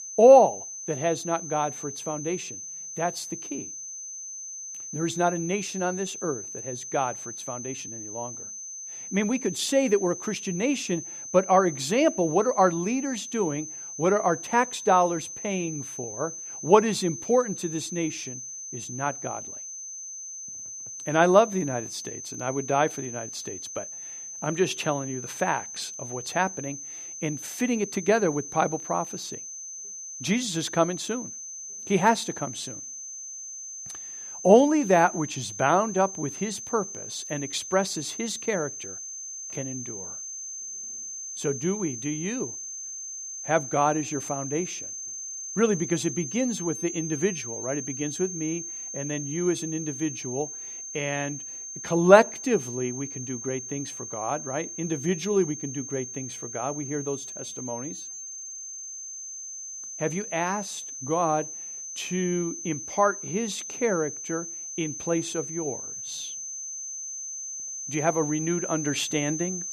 All that has not God for its foundation. That's the key. There is not a nation on this earth that has God for its foundation any longer. I mean, we could say that we're a Christian nation, but our example what are our leaders doing? What are our tax dollars paying for? What is important to this nation is not godly. And I love the United States, and I would die for the United States, but. I'm just telling you the facts of what's happening and fitting it together with Bible prophecy. Jesus is coming soon. He has to come soon. Only that which is bound up with his purpose and expresses his character can endure. So, do we, do you, have God as your foundation? Really, because it begins with the individual, right? It begins with me and then you as an individual. And collectively, we can do great things for God, right? Individually, we can do great things for God. We hear those testimonies. Have you asked God to impart his character in place of yours? Do you have a renewed understanding